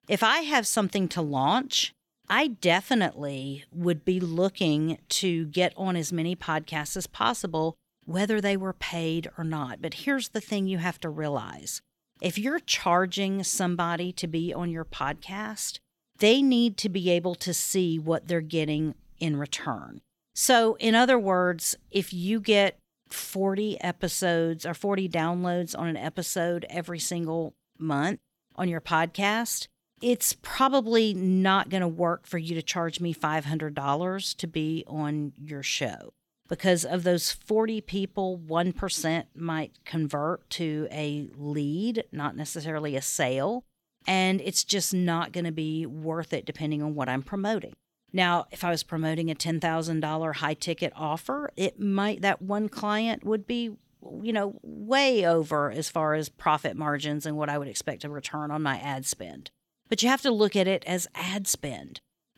if I have something to launch, I definitely would be looking to get on as many podcasts as possible, whether they were paid or not. But here's the thing you have to realize if you're charging somebody to be on your podcast, they need to be able to see what they're getting in return. So, in other words, if you get 40 episodes or 40 downloads on an episode every single month on your podcast, it's probably not going to work for you to charge me $500 to be on your show because of those 40 people, 1% might convert to a lead, not necessarily a sale. And it's just not going to be worth it depending on what I'm promoting. Now, if I was promoting a ten thousand dollar high ticket offer, it might that one client would be, you know, way over as far as profit margins and what I would expect to return on my ad spend. But you have to look at it as ad spend.